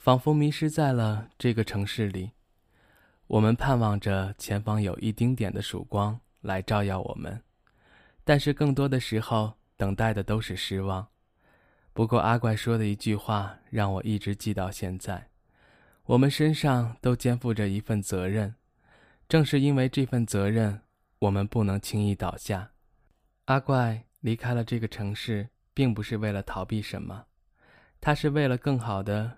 仿佛迷失在了这个城市里，我们盼望着前方有一丁点的曙光来照耀我们，但是更多的时候等待的都是失望。不过阿怪说的一句话让我一直记到现在：我们身上都肩负着一份责任，正是因为这份责任，我们不能轻易倒下。阿怪离开了这个城市，并不是为了逃避什么。他是为了更好的